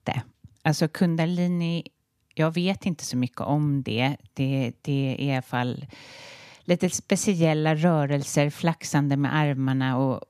Alltså Kundalini... Jag vet inte så mycket om det. det. Det är i alla fall lite speciella rörelser flaxande med armarna och,